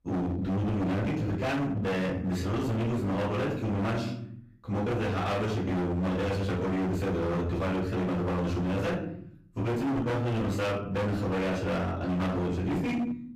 הוא דמות דומיננטית וכאן בסלודוס אמיגוס זה נורא בולט כי הוא ממש כמו כזה האבא שכאילו מראה לך שהכל יהיה בסדר אבל אתה תוכל להיות חלק מהדבר המשונה הזה. והוא בעצם לוקח אותנו למסע בין החוויה של האנימטורים של דיסני